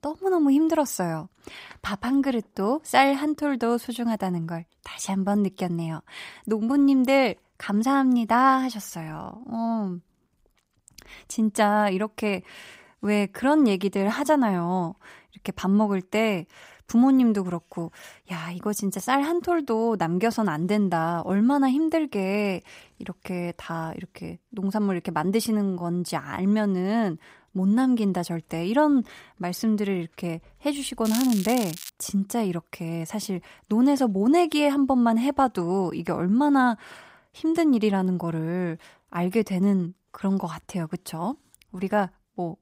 너무 너무 힘들었어요. 밥한 그릇도 쌀한 톨도 소중하다는 걸 다시 한번 느꼈네요. 농부님들 감사합니다 하셨어요. 어, 진짜 이렇게 왜, 그런 얘기들 하잖아요. 이렇게 밥 먹을 때, 부모님도 그렇고, 야, 이거 진짜 쌀한 톨도 남겨선 안 된다. 얼마나 힘들게 이렇게 다, 이렇게 농산물 이렇게 만드시는 건지 알면은 못 남긴다, 절대. 이런 말씀들을 이렇게 해주시곤 하는데, 진짜 이렇게 사실 논에서 모내기에 한 번만 해봐도 이게 얼마나 힘든 일이라는 거를 알게 되는 그런 것 같아요. 그쵸? 우리가,